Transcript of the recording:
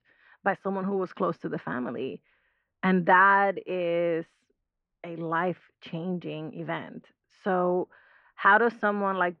by someone who was close to the family. And that is. A life changing event. So, how does someone like